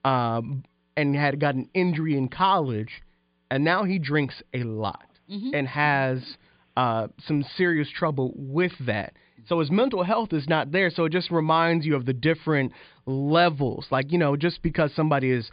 mm-hmm. um, and had got an injury in college, and now he drinks a lot. Mm-hmm. And has uh, some serious trouble with that. So his mental health is not there. So it just reminds you of the different levels. Like you know, just because somebody is